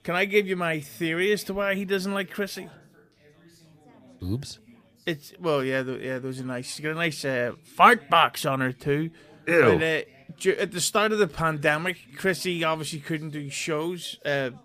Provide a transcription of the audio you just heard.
can i give you my theory as to why he doesn't like chrissy Boobs. It's well, yeah, th- yeah. Those are nice. She's got a nice uh, fart box on her too. And, uh, at the start of the pandemic, Chrissy obviously couldn't do shows,